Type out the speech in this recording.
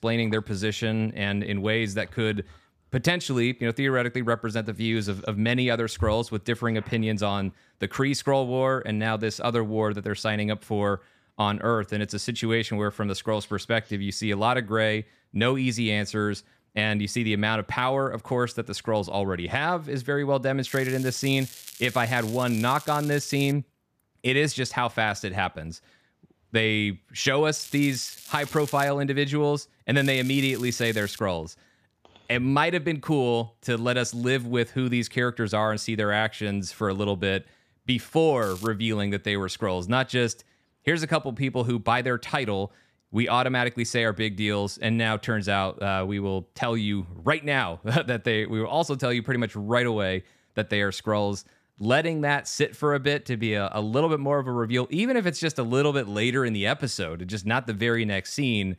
their position, and in ways that could potentially, you know, theoretically represent the views of, of many other scrolls with differing opinions on the Kree Scroll War and now this other war that they're signing up for on earth and it's a situation where from the scrolls perspective you see a lot of gray, no easy answers and you see the amount of power of course that the scrolls already have is very well demonstrated in this scene. If I had one knock on this scene, it is just how fast it happens. They show us these high profile individuals and then they immediately say they're scrolls. It might have been cool to let us live with who these characters are and see their actions for a little bit before revealing that they were scrolls, not just Here's a couple people who, by their title, we automatically say are big deals, and now turns out uh, we will tell you right now that they. We will also tell you pretty much right away that they are Skrulls. Letting that sit for a bit to be a, a little bit more of a reveal, even if it's just a little bit later in the episode, just not the very next scene.